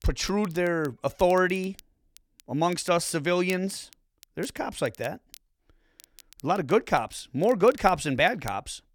protrude their authority amongst us civilians there's cops like that a lot of good cops, more good cops than bad cops.